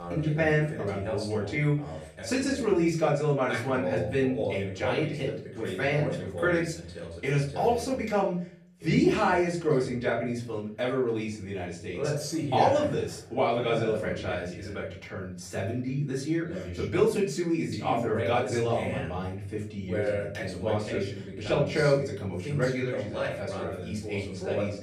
in japan around world war ii since its release, Godzilla Minus One has been a giant hit with fans, with critics. It has also become the highest grossing Japanese film ever released in the United States. All of this while the Godzilla franchise is about to turn 70 this year. So, Bill Sutsui is the author of Godzilla on My Mind 50 Years of the King of Monsters. Michelle Cho is a commotion regular. She's a professor of East Asian studies